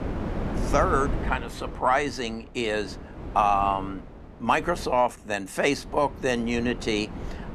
Third, kind of surprising, is um, Microsoft. Then Facebook. Then Unity,